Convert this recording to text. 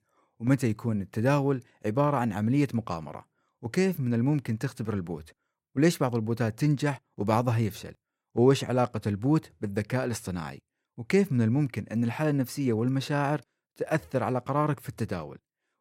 ومتى يكون التداول عباره عن عمليه مقامره. وكيف من الممكن تختبر البوت؟ وليش بعض البوتات تنجح وبعضها يفشل؟ ووش علاقة البوت بالذكاء الاصطناعي؟ وكيف من الممكن أن الحالة النفسية والمشاعر تأثر على قرارك في التداول؟